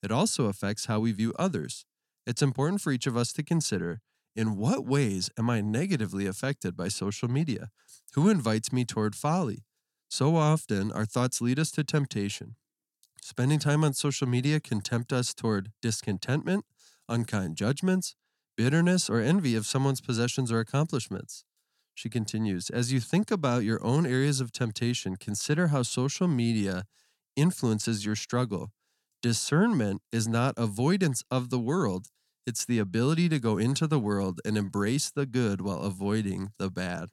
it also affects how we view others. It's important for each of us to consider. In what ways am I negatively affected by social media? Who invites me toward folly? So often, our thoughts lead us to temptation. Spending time on social media can tempt us toward discontentment, unkind judgments, bitterness, or envy of someone's possessions or accomplishments. She continues As you think about your own areas of temptation, consider how social media influences your struggle. Discernment is not avoidance of the world it's the ability to go into the world and embrace the good while avoiding the bad.